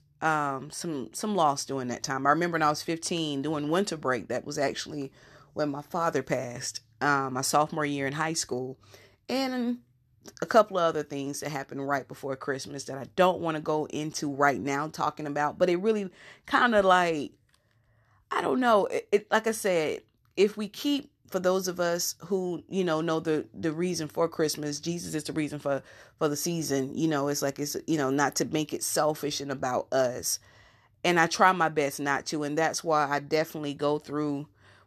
um some some loss during that time, I remember when I was fifteen doing winter break that was actually when my father passed um my sophomore year in high school, and a couple of other things that happened right before Christmas that I don't want to go into right now talking about, but it really kind of like I don't know it, it like I said if we keep for those of us who, you know, know the the reason for Christmas, Jesus is the reason for for the season. You know, it's like it's, you know, not to make it selfish and about us. And I try my best not to, and that's why I definitely go through